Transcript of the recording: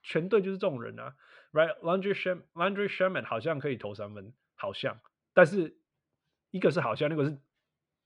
全队就是这种人啊。Right? Langey Sherman, Sherman 好像可以投三分，好像，但是一个是好像，那个是